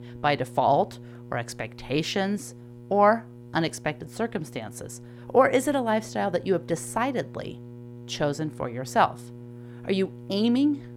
by default or expectations or Unexpected circumstances? Or is it a lifestyle that you have decidedly chosen for yourself? Are you aiming